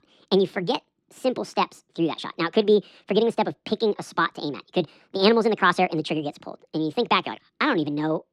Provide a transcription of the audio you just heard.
and you forget simple steps through that shot. Now it could be forgetting the step of picking a spot to aim at. You could, the animals in the crosshair and the trigger gets pulled and you think back, you're like, I don't even know